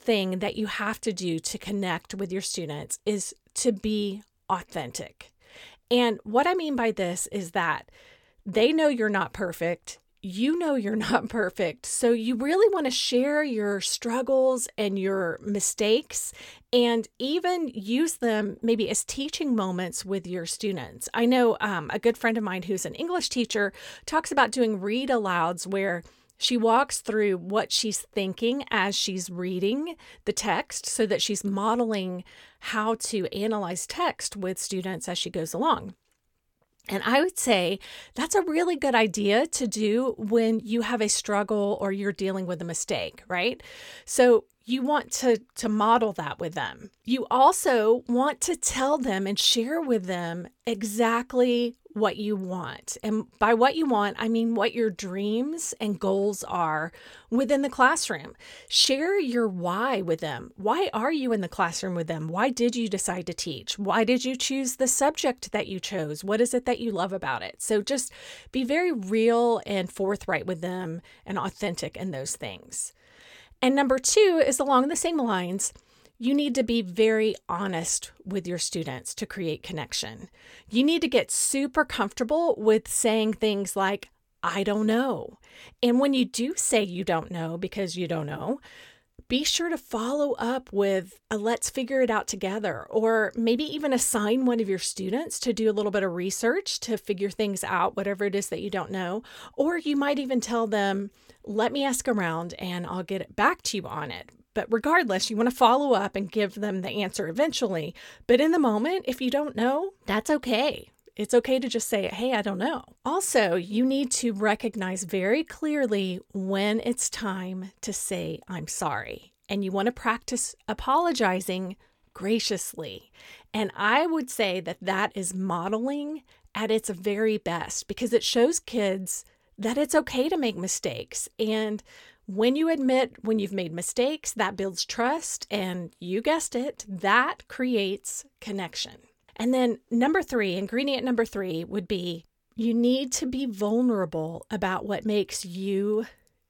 thing that you have to do to connect with your students is to be authentic. And what I mean by this is that they know you're not perfect. You know you're not perfect. So you really want to share your struggles and your mistakes and even use them maybe as teaching moments with your students. I know um, a good friend of mine who's an English teacher talks about doing read alouds where. She walks through what she's thinking as she's reading the text so that she's modeling how to analyze text with students as she goes along. And I would say that's a really good idea to do when you have a struggle or you're dealing with a mistake, right? So you want to, to model that with them. You also want to tell them and share with them exactly. What you want. And by what you want, I mean what your dreams and goals are within the classroom. Share your why with them. Why are you in the classroom with them? Why did you decide to teach? Why did you choose the subject that you chose? What is it that you love about it? So just be very real and forthright with them and authentic in those things. And number two is along the same lines. You need to be very honest with your students to create connection. You need to get super comfortable with saying things like, I don't know. And when you do say you don't know because you don't know, be sure to follow up with a let's figure it out together. Or maybe even assign one of your students to do a little bit of research to figure things out, whatever it is that you don't know. Or you might even tell them, let me ask around and I'll get back to you on it. But regardless, you want to follow up and give them the answer eventually. But in the moment, if you don't know, that's okay. It's okay to just say, hey, I don't know. Also, you need to recognize very clearly when it's time to say, I'm sorry. And you want to practice apologizing graciously. And I would say that that is modeling at its very best because it shows kids that it's okay to make mistakes. And when you admit when you've made mistakes, that builds trust, and you guessed it, that creates connection. And then, number three, ingredient number three would be you need to be vulnerable about what makes you,